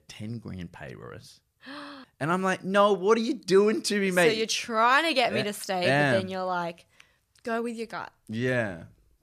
ten grand pay rise. And I'm like, no, what are you doing to me, mate? So you're trying to get yeah. me to stay, and then you're like, go with your gut. Yeah.